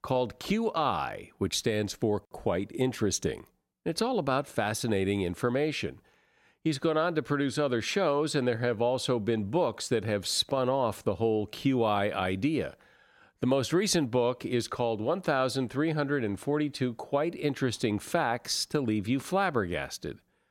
called QI, which stands for Quite Interesting. It's all about fascinating information. He's gone on to produce other shows, and there have also been books that have spun off the whole QI idea. The most recent book is called 1342 Quite Interesting Facts to Leave You Flabbergasted.